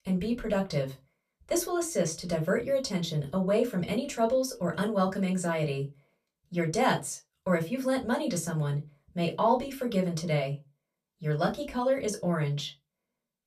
and be productive. This will assist to divert your attention away from any troubles or unwelcome anxiety. Your debts, or if you've lent money to someone, may all be forgiven today. Your lucky color is orange.